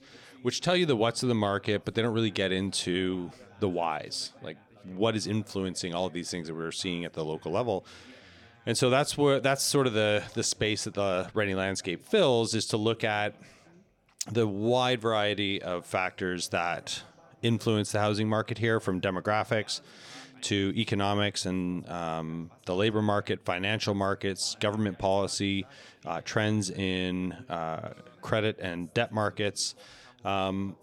which tell you the what's of the market, but they don't really get into the whys, like what is influencing all of these things that we're seeing at the local level. And so that's where that's sort of the the space that the Renny landscape fills is to look at the wide variety of factors that Influence the housing market here from demographics to economics and um, the labor market, financial markets, government policy, uh, trends in uh, credit and debt markets, um,